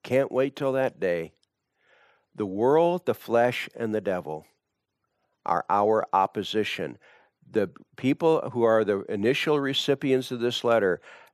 Can't wait till that day. The world, the flesh, and the devil are our opposition. The people who are the initial recipients of this letter,